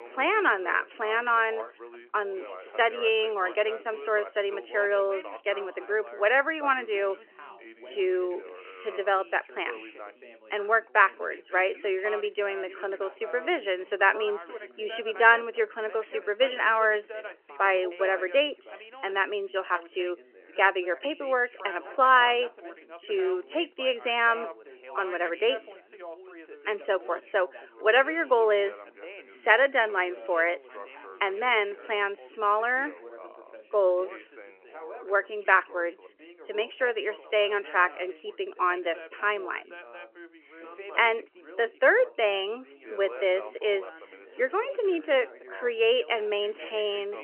plan on that. Plan on on studying or getting some sort of study materials, getting with a group, whatever you want to do to. To develop that plan and work backwards, right? So, you're gonna be doing the clinical supervision. So, that means you should be done with your clinical supervision hours by whatever date. And that means you'll have to gather your paperwork and apply to take the exam on whatever date and so forth. So, whatever your goal is, set a deadline for it and then plan smaller goals working backwards. To make sure that you're staying on track and keeping on this timeline. And the third thing with this is you're going to need to create and maintain